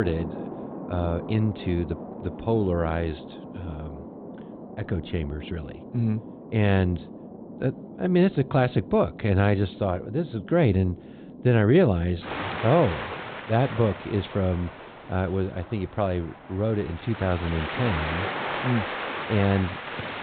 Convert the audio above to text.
uh, into the the polarized um, echo chambers really. Mm-hmm. And uh, I mean, it's a classic book, and I just thought well, this is great and then i realized, oh, that book is from, uh, it was, i think he probably wrote it in 2010. Mm. and